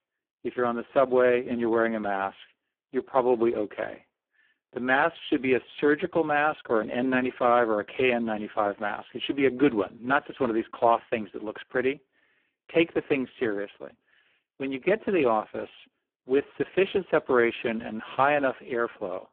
if you're on the subway and you're wearing a mask, you're probably okay. The mask should be a surgical mask or an N95 or a KN95 mask. It should be a good one, not just one of these cloth things that looks pretty. Take the thing seriously. When you get to the office, with sufficient separation and high enough airflow,